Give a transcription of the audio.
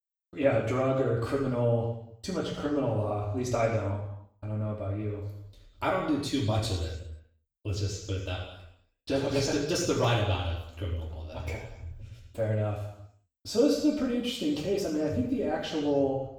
Yeah, a drug or a criminal, too much criminal law. At least I don't. I don't know about you. I don't do too much of it. Let's just put it that way. Just, okay. just, to, just the right about of criminal law, that Okay, have. fair enough. So this is a pretty interesting case. I mean, I think the actual...